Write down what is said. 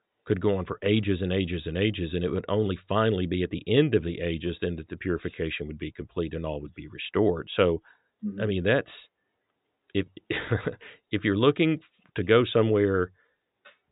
could go on for ages and ages and ages and it would only finally be at the end of the ages then that the purification would be complete and all would be restored so mm-hmm. i mean that's if if you're looking to go somewhere